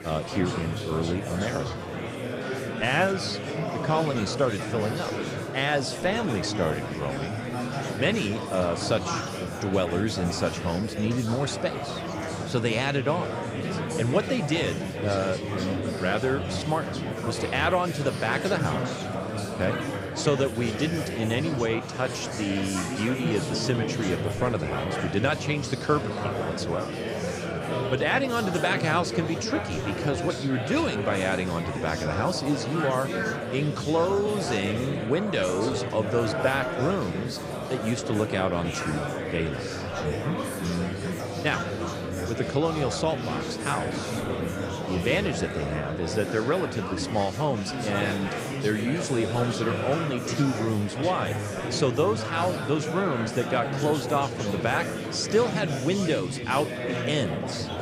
uh, here in early america as the colonies started filling up as families started growing many uh, such dwellers in such homes needed more space so they added on and what they did uh, in rather smartly was to add on to the back of the house okay so that we didn't in any way touch the beauty of the symmetry of the front of the house, we did not change the curb appeal whatsoever. But adding on to the back of the house can be tricky because what you're doing by adding on to the back of the house is you are enclosing windows of those back rooms that used to look out onto daylight. Mm-hmm, mm-hmm. Now, with a colonial saltbox house. The advantage that they have is that they're relatively small homes, and they're usually homes that are only two rooms wide. So those how those rooms that got closed off from the back still had windows out the ends